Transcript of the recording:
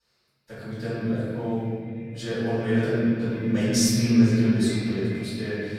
takový ten jako že on jede ten, ten mainstream mezi těmi biskupy. Je to prostě